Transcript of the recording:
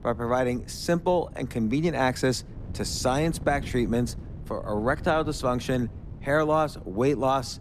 providing simple and convenient access to science backed treatments for erectile dysfunction, hair loss, weight loss,